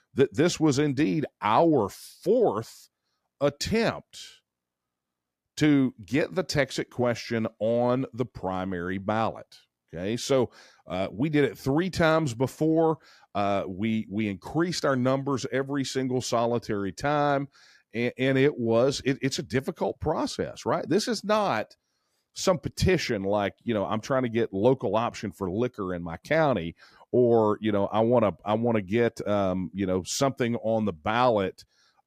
that this was indeed our fourth attempt to get the Texas question on the primary ballot. Okay. So. Uh we did it three times before. Uh we we increased our numbers every single solitary time. And, and it was it, it's a difficult process, right? This is not some petition like, you know, I'm trying to get local option for liquor in my county, or you know, I want to I want to get um you know something on the ballot uh